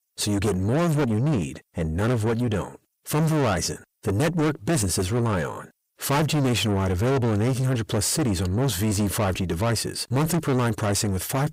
so you get more of what you need and none of what you don't. From Verizon, the network businesses rely on. 5G nationwide, available in 1,800 plus cities on most VZ5G devices. Monthly per line pricing with 5